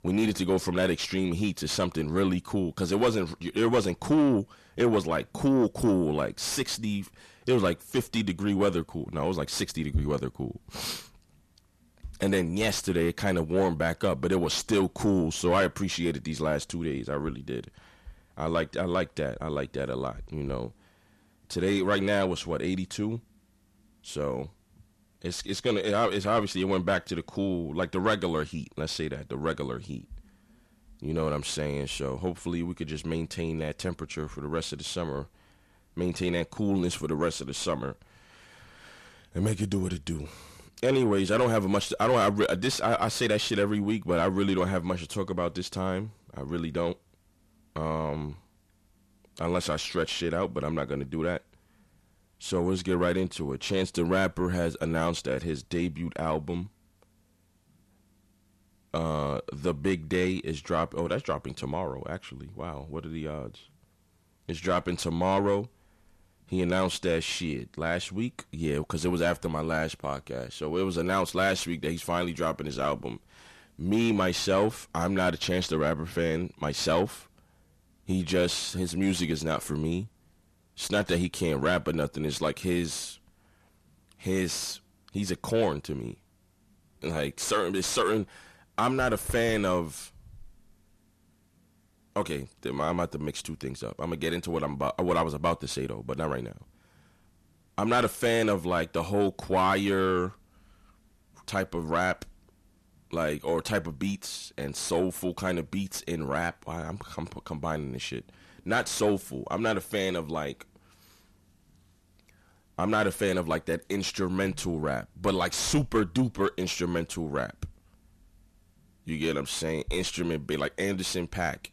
we needed to go from that extreme heat to something really cool cuz it wasn't it wasn't cool it was like cool cool like 60 it was like 50 degree weather cool no it was like 60 degree weather cool and then yesterday it kind of warmed back up but it was still cool so I appreciated these last two days I really did I like I like that I like that a lot. You know, today right now it's what eighty two, so it's it's gonna it, it's obviously it went back to the cool like the regular heat. Let's say that the regular heat, you know what I'm saying. So hopefully we could just maintain that temperature for the rest of the summer, maintain that coolness for the rest of the summer, and make it do what it do. Anyways, I don't have a much. To, I don't. I re, this I I say that shit every week, but I really don't have much to talk about this time. I really don't. Um, unless I stretch shit out, but I'm not gonna do that So let's get right into it Chance the Rapper has announced that his debut album Uh, The Big Day is dropping Oh, that's dropping tomorrow, actually Wow, what are the odds? It's dropping tomorrow He announced that shit last week Yeah, cause it was after my last podcast So it was announced last week that he's finally dropping his album Me, myself, I'm not a Chance the Rapper fan Myself he just his music is not for me. It's not that he can't rap or nothing. It's like his his he's a corn to me. And like certain it's certain I'm not a fan of Okay, I'm about to mix two things up. I'm gonna get into what I'm about what I was about to say though, but not right now. I'm not a fan of like the whole choir type of rap. Like or type of beats and soulful kind of beats in rap. I'm, I'm combining this shit. Not soulful. I'm not a fan of like. I'm not a fan of like that instrumental rap, but like super duper instrumental rap. You get what I'm saying? Instrumental like Anderson Pack.